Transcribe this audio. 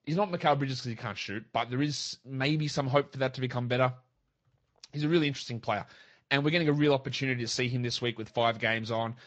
he's not Mikhail Bridges because he can't shoot, but there is maybe some hope for that to become better. He's a really interesting player. And we're getting a real opportunity to see him this week with five games on.